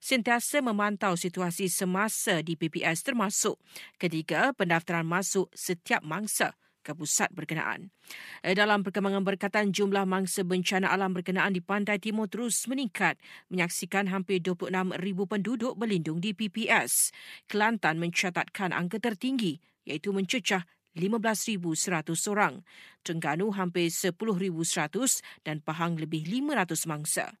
sentiasa memantau situasi semasa di PPS termasuk ketika pendaftaran masuk setiap mangsa kepusat berkenaan. Dalam perkembangan berkaitan jumlah mangsa bencana alam berkenaan di Pantai Timur terus meningkat, menyaksikan hampir 26000 penduduk berlindung di PPS. Kelantan mencatatkan angka tertinggi iaitu mencecah 15100 orang. Tengganu hampir 10100 dan Pahang lebih 500 mangsa.